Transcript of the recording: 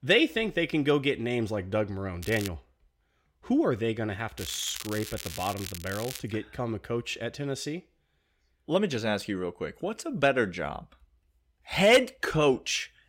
They think they can go get names like Doug Marone, Daniel. Who are they going to have to scrape at the bottom of the barrel to become a coach at Tennessee? Let me just ask you real quick. What's a better job? Head coach